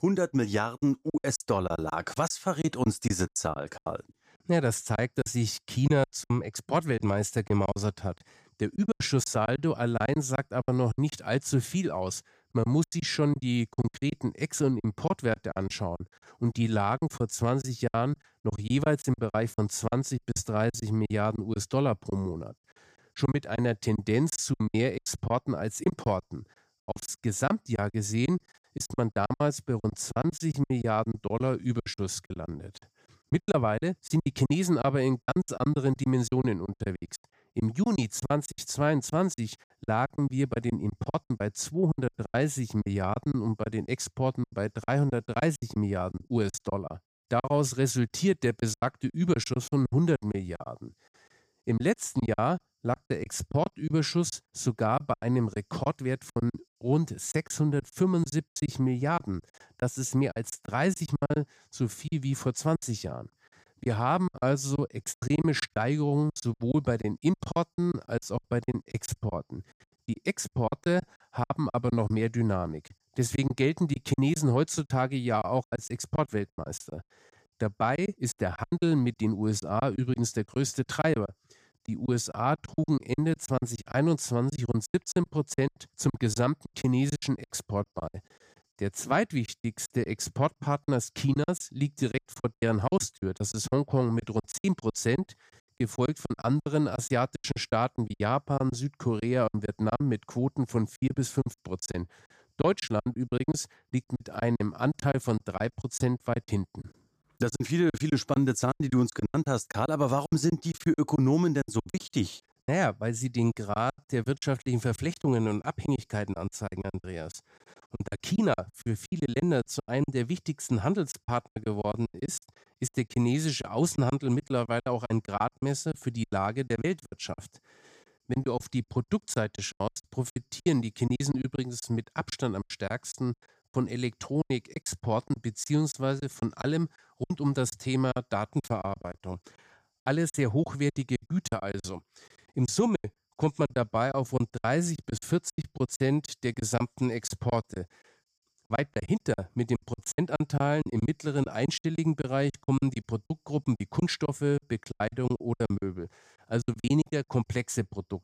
Milliarden US-Dollar lag. Was verrät uns diese Zahl, Karl? Ja, das zeigt, dass sich China zum Exportweltmeister gemausert hat. Der Überschusssaldo allein sagt aber noch nicht allzu viel aus. Man muss sich schon die konkreten Ex- und Importwerte anschauen. Und die lagen vor 20 Jahren noch jeweils im Bereich von 20 bis 30 Milliarden US-Dollar pro Monat. Schon mit einer Tendenz zu mehr Exporten als Importen. Aufs Gesamtjahr gesehen ist man damals bei rund 20 Milliarden Dollar Überschuss gelandet. Mittlerweile sind die Chinesen aber in ganz anderen Dimensionen unterwegs. Im Juni 2022 lagen wir bei den Importen bei 230 Milliarden und bei den Exporten bei 330 Milliarden US-Dollar. Daraus resultiert der besagte Überschuss von 100 Milliarden. Im letzten Jahr lag der Exportüberschuss sogar bei einem Rekordwert von Rund 675 Milliarden. Das ist mehr als 30 Mal so viel wie vor 20 Jahren. Wir haben also extreme Steigerungen sowohl bei den Importen als auch bei den Exporten. Die Exporte haben aber noch mehr Dynamik. Deswegen gelten die Chinesen heutzutage ja auch als Exportweltmeister. Dabei ist der Handel mit den USA übrigens der größte Treiber. Die USA trugen Ende 2021 rund 17 Prozent zum gesamten chinesischen Export bei. Der zweitwichtigste Exportpartner Chinas liegt direkt vor deren Haustür. Das ist Hongkong mit rund 10 Prozent, gefolgt von anderen asiatischen Staaten wie Japan, Südkorea und Vietnam mit Quoten von 4 bis 5 Prozent. Deutschland übrigens liegt mit einem Anteil von 3 Prozent weit hinten. Das sind viele, viele spannende Zahlen, die du uns genannt hast, Karl, aber warum sind die für Ökonomen denn so wichtig? Naja, weil sie den Grad der wirtschaftlichen Verflechtungen und Abhängigkeiten anzeigen, Andreas. Und da China für viele Länder zu einem der wichtigsten Handelspartner geworden ist, ist der chinesische Außenhandel mittlerweile auch ein Gradmesser für die Lage der Weltwirtschaft. Wenn du auf die Produktseite schaust, profitieren die Chinesen übrigens mit Abstand am stärksten, von Elektronik exporten bzw. von allem rund um das Thema Datenverarbeitung. Alle sehr hochwertige Güter also. Im Summe kommt man dabei auf rund 30 bis 40 Prozent der gesamten Exporte. Weit dahinter mit den Prozentanteilen im mittleren einstelligen Bereich kommen die Produktgruppen wie Kunststoffe, Bekleidung oder Möbel. Also weniger komplexe